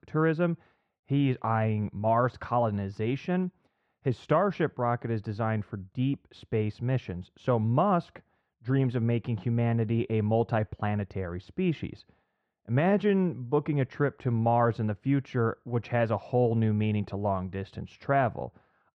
tourism, he's eyeing Mars colonization. His Starship rocket is designed for deep space missions. So Musk dreams of making humanity a multi planetary species. Imagine booking a trip to Mars in the future, which has a whole new meaning to long distance travel.